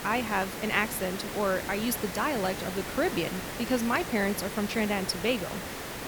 I have an accent or I use the dialect of the Caribbean because my parents are from Trinidad and Tobago.